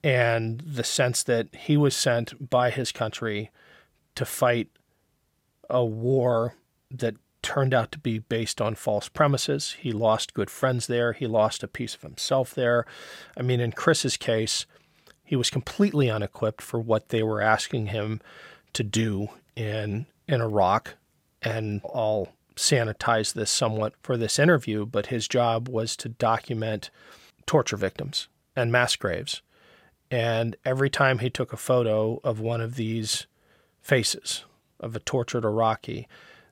and the sense that he was sent by his country to fight a war that turned out to be based on false premises he lost good friends there he lost a piece of himself there i mean in chris's case he was completely unequipped for what they were asking him to do in in Iraq, and I'll sanitize this somewhat for this interview, but his job was to document torture victims and mass graves and Every time he took a photo of one of these faces of a tortured Iraqi,